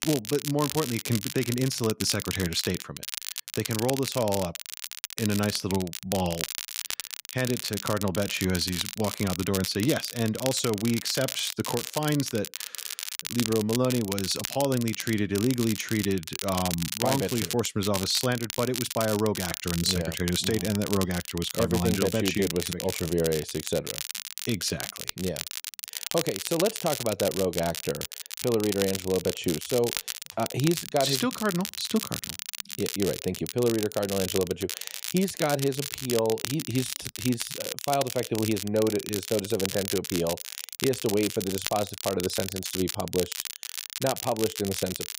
Well, but more importantly, can they can insulate the Secretary of State from it? They can roll this all up in a nice little ball, hand it to Cardinal betchu as he's walking out the door, and say, "Yes, and also we accept the court finds that." Libero Maloney was appallingly treated, illegally treated, um, wrongfully forced from his office, slandered, but it was by a rogue actor in the Secretary yeah, of State. Yeah. And that rogue actor was cardinal everything Angelo you did was ultra etc Exactly. Yeah. Okay. So let's talk about that rogue actor, pillar reader Angelo Bechu. So uh, he's got. His- still cardinal. Still cardinal you're right. Thank you, Pillar Reader Cardinal Angelo, but he's got his appeal. He he's he's filed effectively. He has noted his notice of intent to appeal. He has to wait for the dispositive part of the sentence to be published, not published in the sense of